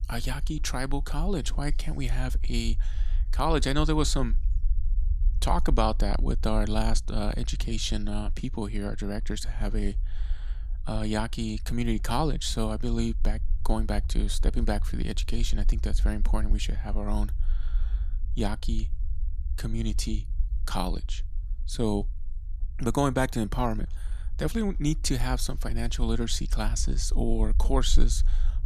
yaqui tribal college why can't we have a college i know there was some talk about that with our last uh, education uh, people here our directors to have a uh, yaqui community college so i believe back going back to stepping back for the education i think that's very important we should have our own yaqui community college so but going back to empowerment definitely need to have some financial literacy classes or courses